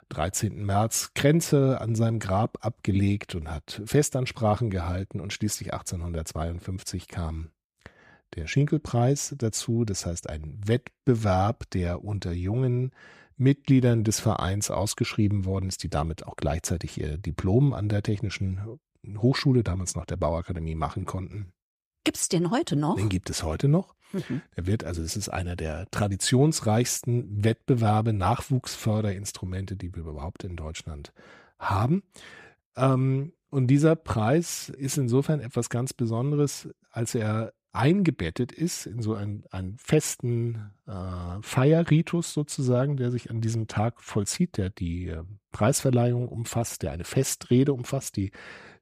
13. März Kränze an seinem Grab abgelegt und hat Festansprachen gehalten. Und schließlich 1852 kam der Schinkelpreis dazu, das heißt ein Wettbewerb, der unter jungen Mitgliedern des Vereins ausgeschrieben worden ist, die damit auch gleichzeitig ihr Diplom an der Technischen Hochschule damals noch der Bauakademie machen konnten. Gibt es den heute noch? Den gibt es heute noch. Mhm. Er wird, also es ist einer der traditionsreichsten Wettbewerbe-Nachwuchsförderinstrumente, die wir überhaupt in Deutschland haben. Und dieser Preis ist insofern etwas ganz Besonderes, als er eingebettet ist in so einen, einen festen Feierritus sozusagen, der sich an diesem Tag vollzieht, der die Preisverleihung umfasst, der eine Festrede umfasst, die